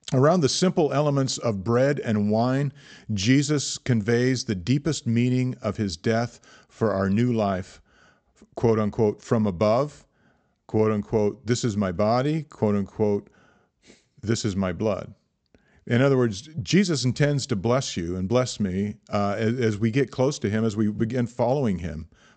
Around the simple elements of bread and wine, Jesus conveys the deepest meaning of his death for our new life, quote unquote, from above, quote unquote, this is my body, quote unquote, this is my blood. In other words, Jesus intends to bless you and bless me uh, as we get close to him, as we begin following him.